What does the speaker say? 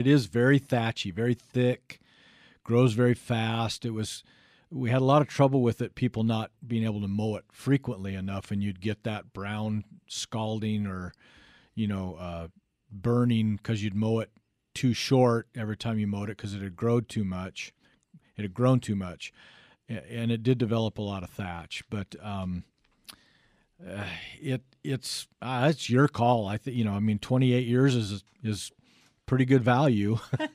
is very thatchy, very thick, grows very fast. It was we had a lot of trouble with it. People not being able to mow it frequently enough, and you'd get that brown scalding or you know uh, burning because you'd mow it too short every time you mowed it because it had grown too much. It had grown too much, and it did develop a lot of thatch. But um, It it's uh, it's your call. I think you know. I mean, twenty eight years is is pretty good value